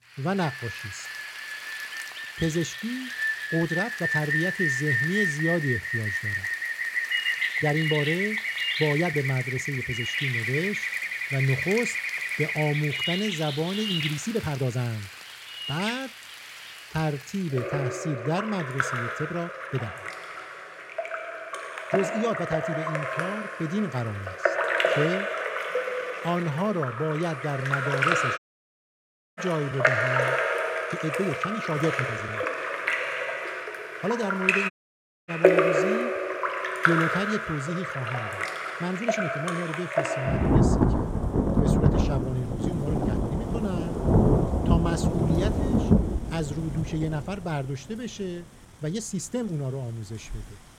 و نقاشی است پزشکی قدرت و تربیت ذهنی زیادی احتیاج دارد در این باره باید به مدرسه پزشکی نوشت و نخست به آموختن زبان انگلیسی بپردازند بعد ترتیب تحصیل در مدرسه طب را بدهند جزئیات و ترتیب این کار بدین قرار است که آنها را باید در مدارس شبان جای بدهیم که عده کمی شاگرد میپذیرند حالا در مورد این شبان روزی جلوتر یه توضیحی خواهم داد منظورش اینه که ما اینا رو بفرستیم مدارسی که به صورت شبانه روزی اونا رو نگهداری میکنن تا مسئولیتش از رو دوشه یه نفر برداشته بشه و یه سیستم اونا رو آموزش بده